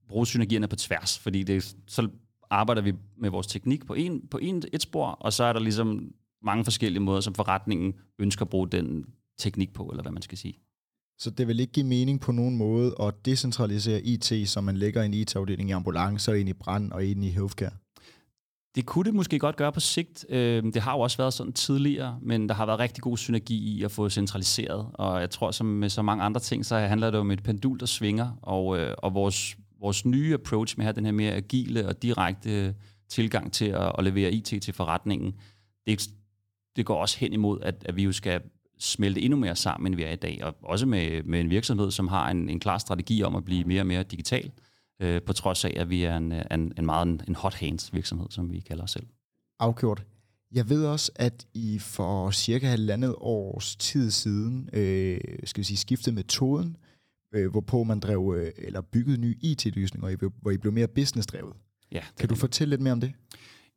bruge synergierne på tværs, fordi det, så arbejder vi med vores teknik på en, på en et spor, og så er der ligesom mange forskellige måder, som forretningen ønsker at bruge den teknik på, eller hvad man skal sige. Så det vil ikke give mening på nogen måde at decentralisere IT, som man lægger en IT-afdeling i ambulancer, en i brand og en i healthcare? Det kunne det måske godt gøre på sigt. Det har jo også været sådan tidligere, men der har været rigtig god synergi i at få centraliseret. Og jeg tror, som med så mange andre ting, så handler det om et pendul, der svinger. Og, og vores, vores nye approach med at have den her mere agile og direkte tilgang til at, at levere IT til forretningen, det, det går også hen imod, at, at vi jo skal smelte endnu mere sammen, end vi er i dag. Og også med, med en virksomhed, som har en, en klar strategi om at blive mere og mere digital. På trods af at vi er en, en, en meget en hot hands virksomhed, som vi kalder os selv. Afgjort. Jeg ved også, at i for cirka halvandet års tid siden øh, skal sige skiftede metoden, øh, hvor på man drev øh, eller byggede nye IT-løsninger, hvor i blev mere business Ja. Det kan det, du fortælle det. lidt mere om det?